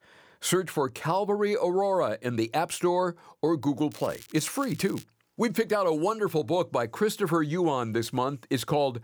Search for Calvary Aurora in the App Store or Google Play. It's free, too. We've picked out a wonderful book by Christopher Yuan this month. It's called